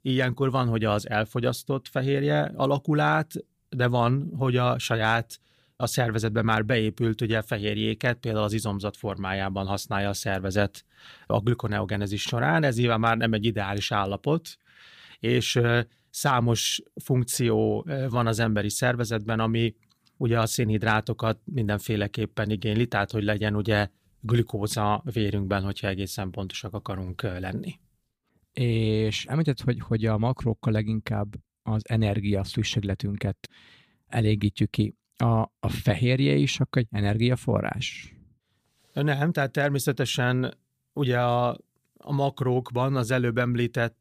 Ilyenkor van, hogy az elfogyasztott fehérje alakul át, de van, hogy a saját a szervezetbe már beépült ugye fehérjéket, például az izomzat formájában használja a szervezet a glükoneogenezis során. Ez nyilván már nem egy ideális állapot, és számos funkció van az emberi szervezetben, ami ugye a szénhidrátokat mindenféleképpen igényli, tehát hogy legyen ugye glükóza vérünkben, hogyha egészen pontosak akarunk lenni. És említett, hogy, hogy a makrókkal leginkább az energia szükségletünket elégítjük ki. A, a fehérje is akkor egy energiaforrás? Nem, tehát természetesen ugye a, a makrókban az előbb